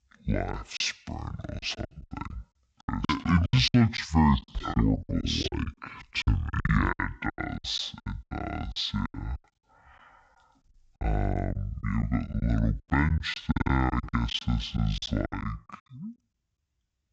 life sprint or something. It, it just looks very portal-like to me. Yeah, it does. It does. Yeah. Um. You've got the little bench there. I guess this is like.